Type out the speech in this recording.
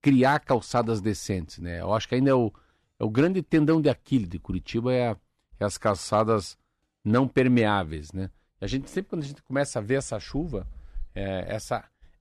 Criar calçadas decentes, né? Eu acho que ainda é o, é o grande tendão de Aquiles, de Curitiba é as calçadas não permeáveis, né? A gente sempre quando a gente começa a ver essa chuva, é, essa